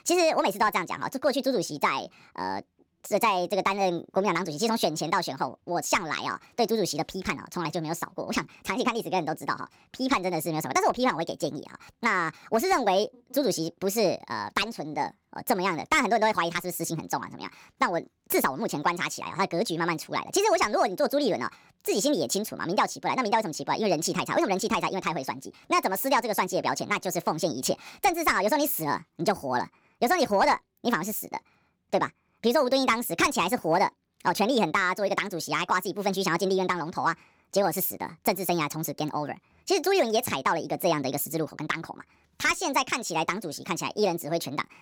其实我每次都要这样讲哈，就过去朱主席在呃。是在这个担任国民党党主席，其实从选前到选后，我向来啊、喔、对朱主席的批判啊、喔，从来就没有少过。我想长期看历史，跟人都知道哈、喔，批判真的是没有少过。但是我批判我会给建议啊、喔。那我是认为朱主席不是呃单纯的呃这么样的，当然很多人都会怀疑他是不是私心很重啊怎么样。但我至少我目前观察起来啊、喔，他的格局慢慢出来了。其实我想，如果你做朱立伦啊、喔。自己心里也清楚嘛，民调起不来，那民调为什么起不来？因为人气太差。为什么人气太差？因为太会算计。那怎么撕掉这个算计的标签？那就是奉献一切。政治上啊，有时候你死了你就活了，有时候你活的你反而是死的，对吧？比如说吴敦义当时看起来是活的哦，权力很大、啊，作为一个党主席啊，还挂自己部分区想要进立院当龙头啊，结果是死的，政治生涯从此 g a i n over。其实朱立伦也踩到了一个这样的一个十字路口跟当口嘛，他现在看起来党主席看起来一人指挥全党